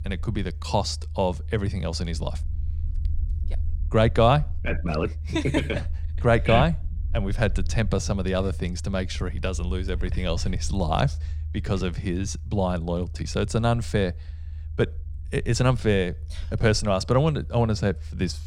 and it could be the cost of everything else in his life great guy, That's great guy. and we've had to temper some of the other things to make sure he doesn't lose everything else in his life because of his blind loyalty. so it's an unfair, but it's an unfair a person to ask, but i want to, I want to say for this